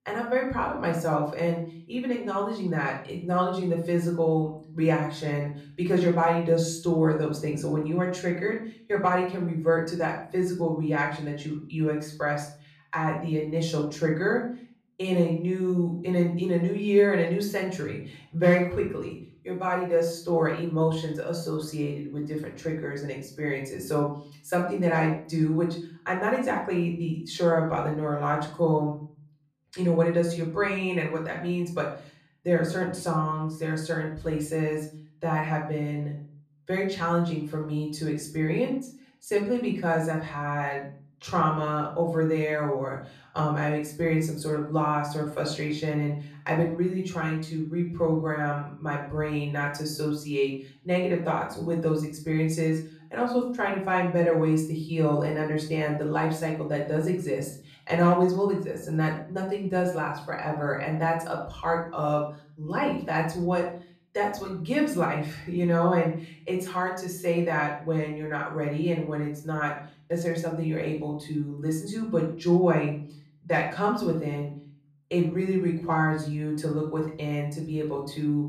and i'm very proud of myself and even acknowledging that acknowledging the physical Reaction because your body does store those things. So when you are triggered, your body can revert to that physical reaction that you you expressed at the initial trigger in a new, in a, in a new year, in a new century, very quickly, your body does store emotions associated with different triggers and experiences. So something that I do, which I'm not exactly the sure about the neurological, you know, what it does to your brain and what that means, but there are certain songs, there are certain places that have been very challenging for me to experience simply because I've had trauma over there or um I've experienced some sort of loss or frustration and I've been really trying to reprogram my brain not to associate negative thoughts with those experiences and also trying to find better ways to heal and understand the life cycle that does exist and always will exist and that nothing does last forever and that's a part of life that's what that's what gives life, you know? And it's hard to say that when you're not ready and when it's not necessarily something you're able to listen to, but joy that comes within, it really requires you to look within to be able to